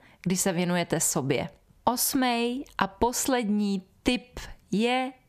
kdy se věnujete sobě. Osmý a poslední tip je,